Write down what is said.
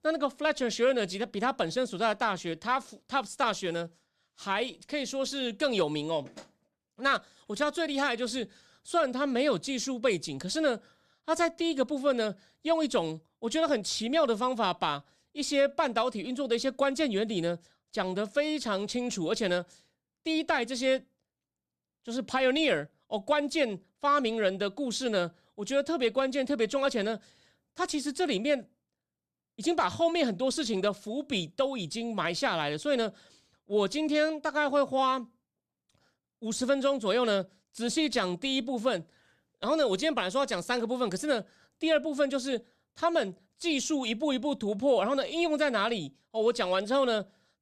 那那个 f l e t c h e r 学院的级，他比他本身所在的大学，t a v s 大学呢，还可以说是更有名哦。那我觉得最厉害就是，虽然他没有技术背景，可是呢。他在第一个部分呢，用一种我觉得很奇妙的方法，把一些半导体运作的一些关键原理呢讲得非常清楚，而且呢，第一代这些就是 pioneer 哦关键发明人的故事呢，我觉得特别关键、特别重要，而且呢，他其实这里面已经把后面很多事情的伏笔都已经埋下来了，所以呢，我今天大概会花五十分钟左右呢，仔细讲第一部分。然后呢，我今天本来说要讲三个部分，可是呢，第二部分就是他们技术一步一步突破，然后呢，应用在哪里？哦，我讲完之后呢